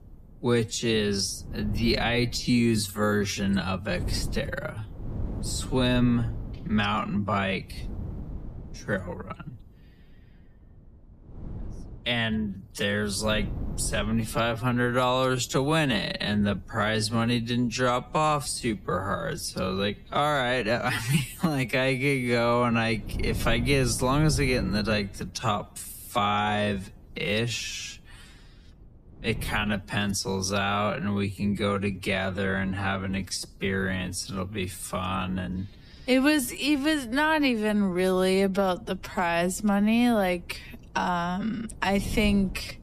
which is the itu's version of xterra swim mountain bike trail run and there's like $7,500 to win it and the prize money didn't drop off super hard so I was like all right I mean like I could go and I if I get as long as I get in the like the top five ish it kind of pencils out and we can go together and have an experience it'll be fun and it was it was not even really about the prize money like um I think